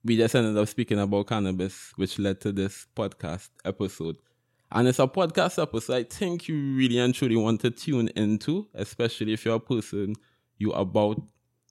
We just ended up speaking about cannabis, which led to this podcast episode. And it's a podcast episode I think you really and truly want to tune into, especially if you're a person you're about